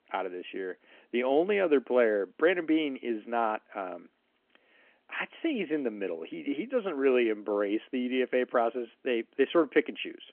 out of this year. The only other player, Brandon Bean, is not um I'd say he's in the middle. He he doesn't really embrace the UDFA process. They they sort of pick and choose